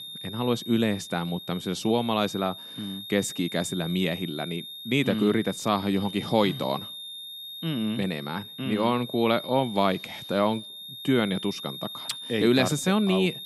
en haluaisi yleistää, mutta tämmöisillä suomalaisilla mm. keski-ikäisillä miehillä, niin niitä kun mm. yrität saada johonkin hoitoon mm. menemään, mm. niin on kuule, on vaikeaa on työn ja tuskan takana. Ei ja yleensä se on